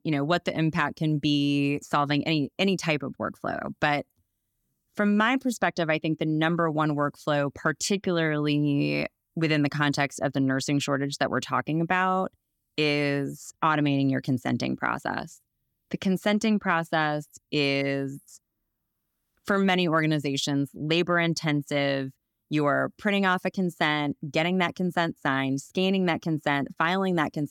you know what the impact can be solving any any type of workflow. But from my perspective, I think the number one workflow, particularly within the context of the nursing shortage that we're talking about, is automating your consenting process. The consenting process is. For many organizations, labor intensive. You are printing off a consent, getting that consent signed, scanning that consent, filing that